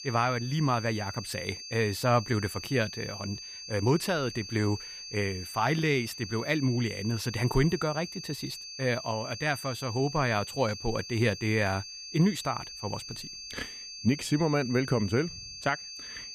det var jo lige meget, hvad Jacob sagde. Øh, så blev det forkert øh, modtaget, det blev øh, fejllæst, det blev alt muligt andet. Så det, han kunne ikke gøre rigtigt til sidst. Øh, og, og derfor så håber jeg og tror jeg på, at det her det er en ny start for vores parti. Nick Zimmermann, velkommen til. Tak.